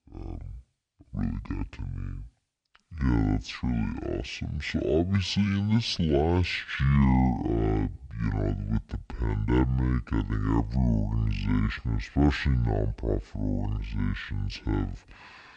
um, really got to me yeah, that's really awesome. So, obviously, in this last year, uh, you know, with the pandemic, I think every organization, especially nonprofit organizations, have